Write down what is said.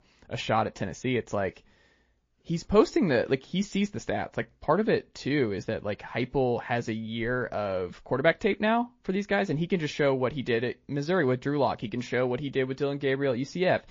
a shot at Tennessee. It's like he's posting the like he sees the stats. Like part of it too is that like Hypel has a year of quarterback tape now for these guys, and he can just show what he did at Missouri with Drew Lock. He can show what he did with Dylan Gabriel at UCF.